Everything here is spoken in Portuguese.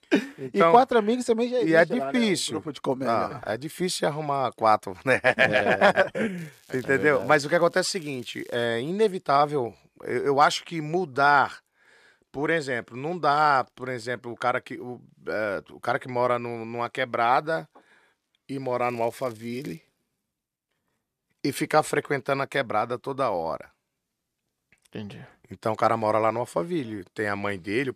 então, e quatro amigos também já é difícil. Um de comer, ah, né? É difícil arrumar quatro, né? É. Entendeu? É Mas o que acontece é o seguinte, é inevitável. Eu, eu acho que mudar, por exemplo, não dá, por exemplo, o cara que, o, é, o cara que mora no, numa quebrada e morar no Alphaville e ficar frequentando a quebrada toda hora. Entendi. Então o cara mora lá numa família, tem a mãe dele, o